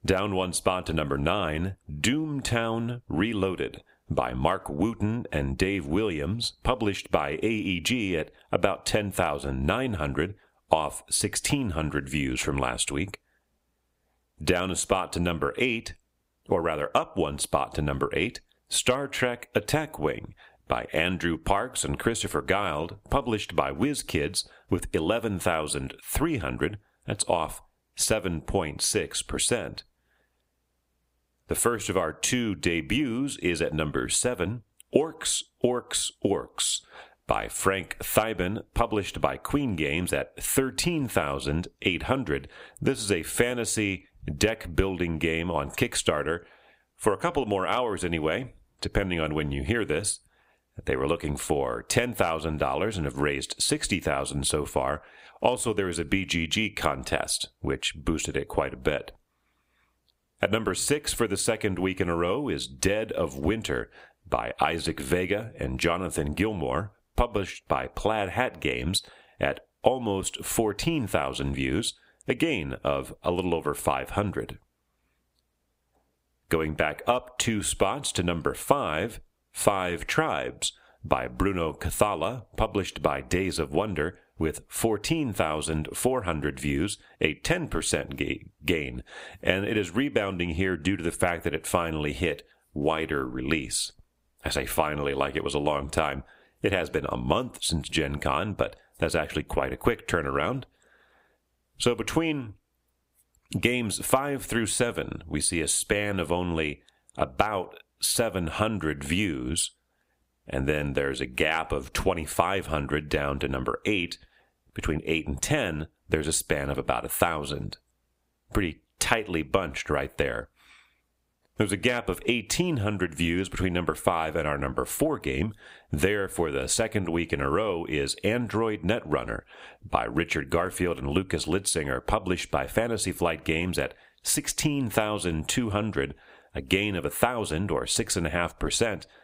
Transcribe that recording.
Down one spot to number 9, Doomtown Reloaded by Mark Wooten and Dave Williams, published by AEG at about 10,900, off 1,600 views from last week. Down a spot to number 8, or rather up one spot to number 8, Star Trek Attack Wing by Andrew Parks and Christopher Guild, published by WizKids with eleven thousand three hundred that's off seven point six percent the first of our two debuts is at number seven orcs orcs orcs by frank thibon published by queen games at thirteen thousand eight hundred. this is a fantasy deck building game on kickstarter for a couple more hours anyway depending on when you hear this they were looking for ten thousand dollars and have raised sixty thousand so far also there is a bgg contest which boosted it quite a bit. at number six for the second week in a row is dead of winter by isaac vega and jonathan gilmore published by plaid hat games at almost fourteen thousand views a gain of a little over five hundred going back up two spots to number five. Five Tribes by Bruno Cathala, published by Days of Wonder with 14,400 views, a 10% gain, and it is rebounding here due to the fact that it finally hit wider release. I say finally like it was a long time. It has been a month since Gen Con, but that's actually quite a quick turnaround. So between games 5 through 7, we see a span of only about seven hundred views, and then there's a gap of twenty five hundred down to number eight. Between eight and ten there's a span of about a thousand. Pretty tightly bunched right there. There's a gap of eighteen hundred views between number five and our number four game. There for the second week in a row is Android Netrunner by Richard Garfield and Lucas Litzinger, published by Fantasy Flight Games at sixteen thousand two hundred a gain of a thousand or six and a half percent